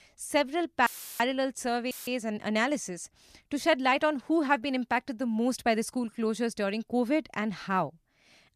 several parallel surveys and analysis to shed light on who have been impacted the most by the school closures during COVID and how.